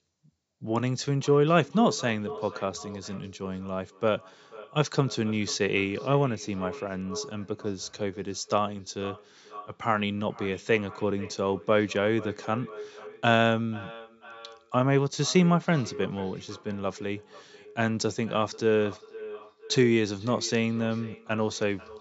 wanting to enjoy life. Not saying that podcasting isn't enjoying life, but I've come to a new city. I want to see my friends, and because COVID is starting to apparently not be a thing, according to old Bojo, the cunt, um, i'm able to see my friends a bit more which has been lovely and i think after two years of not seeing them and also